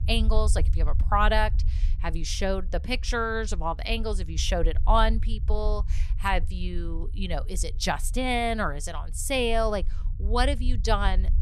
angles? Like, if you have a product, have you showed the pictures of all the angles? Have you showed it on people? Have you, you know, is it just in or is it on sale? Like, what have you done